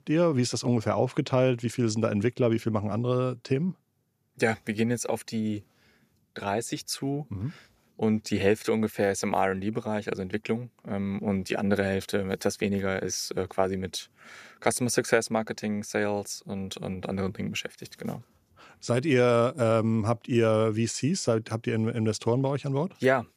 ihr? Wie ist das ungefähr aufgeteilt? Wie viele sind da Entwickler? Wie viele machen andere Themen? Ja, wir gehen jetzt auf die 30 zu mhm. und die Hälfte ungefähr ist im R&D-Bereich, also Entwicklung. Und die andere Hälfte, etwas weniger, ist quasi mit Customer Success, Marketing, Sales und, und anderen Dingen beschäftigt. Genau. Seid ihr, ähm, habt ihr VCs? Seid, habt ihr Investoren bei euch an Bord? Ja,